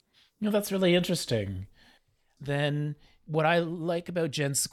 Well, that's really interesting. Then, what I like about Gen